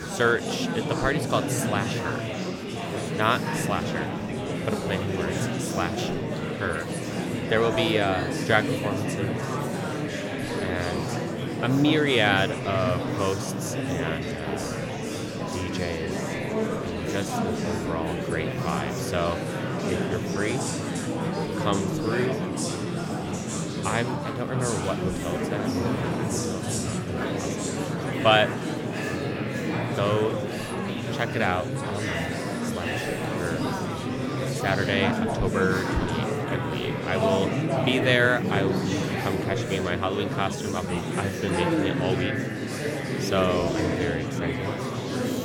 search The party's called Slash Her. Not Slasher, but a play on words. Slash Her. There will be uh, drag performances and a myriad of hosts and uh, DJs and just an overall great vibe. So if you're free come through i'm i don't remember what hotel it's at maybe the market hotels i'm not i'm not positive but go check it out online slash her saturday october 28th i believe i will be there i you can come catch me in my halloween costume i'll be i've been making it all week so i'm very excited